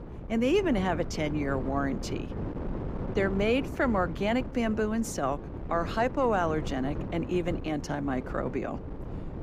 and they even have a 10-year warranty. They're made from organic bamboo and silk, are hypoallergenic and even antimicrobial.